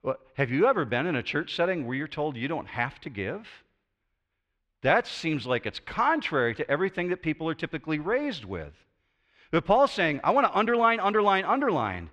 well, have you ever been in a church setting where you're told you don't have to give that seems like it's contrary to everything that people are typically raised with But Paul's saying, I want to underline, underline, underline.